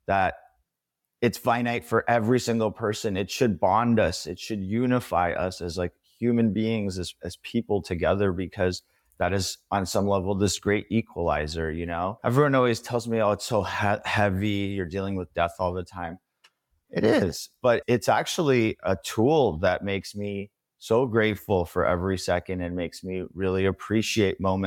that it's finite for every single person. It should bond us. It should unify us as like human beings, as, as people together, because that is on some level this great equalizer. You know, everyone always tells me, oh, it's so he- heavy. You're dealing with death all the time. It, it is. is, but it's actually a tool that makes me. So grateful for every second and makes me really appreciate